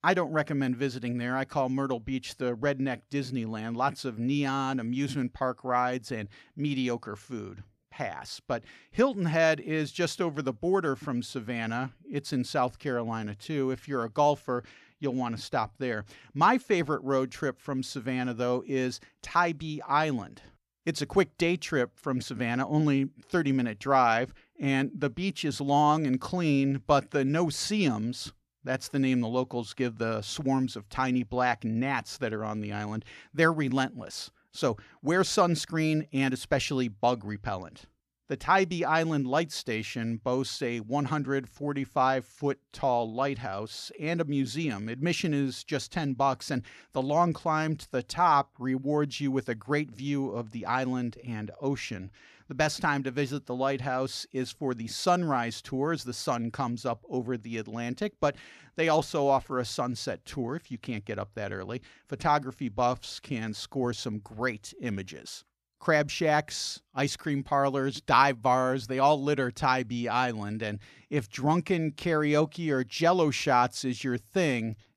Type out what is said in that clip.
I don't recommend visiting there. I call Myrtle Beach the Redneck Disneyland. Lots of neon amusement park rides and mediocre food. Pass. But Hilton Head is just over the border from Savannah. It's in South Carolina too. If you're a golfer, you'll want to stop there. My favorite road trip from Savannah though is Tybee Island. It's a quick day trip from Savannah, only 30-minute drive, and the beach is long and clean, but the no seums that's the name the locals give the swarms of tiny black gnats that are on the island. They're relentless. So wear sunscreen and especially bug repellent. The Tybee Island Light Station boasts a 145 foot tall lighthouse and a museum. Admission is just 10 bucks, and the long climb to the top rewards you with a great view of the island and ocean. The best time to visit the lighthouse is for the sunrise tour as the sun comes up over the Atlantic, but they also offer a sunset tour if you can't get up that early. Photography buffs can score some great images. Crab shacks, ice cream parlors, dive bars, they all litter Tybee Island. And if drunken karaoke or jello shots is your thing,